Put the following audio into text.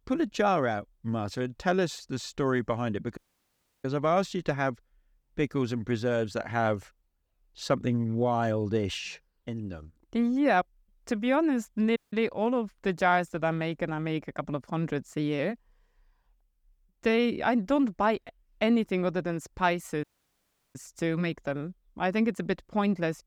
Pull a jar out, Martha, and tell us the story behind it because I've asked you to have pickles and preserves that have something wildish in them. yeah, to be honest, nearly all of the jars that I make and I make a couple of hundreds a year they I don't buy anything other than spices to make them i think it's a bit pointless